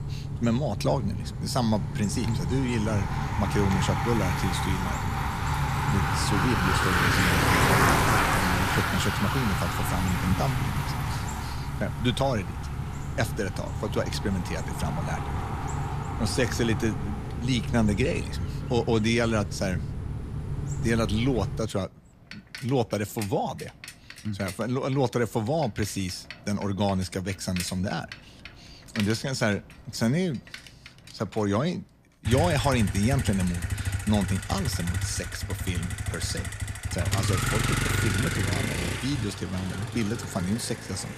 Som en matlagning. Liksom. Det är samma princip. Mm. Så att du gillar makaroner och köttbullar tills du gillar sous vide. Du vet, Då står du liksom och, och, och håller på med 17 köksmaskiner för att få fram en liten dumpling. Liksom. Så här, du tar dig dit efter ett tag för att du har experimenterat dig fram och lärt dig att och prova. Och sex är lite liknande grej. Liksom. Och, och det, gäller att, så här, det gäller att låta, tror jag, Låta det få vara det. Så här, för låta det få vara precis den organiska, växande som det är. Och det ska Sen är ju så här på, jag, är, jag har inte egentligen emot någonting alls emot sex på film, per se. Så här, alltså att folk skickar filmer till varandra eller videos till varandra. eller bilder fan det är ju sexiga som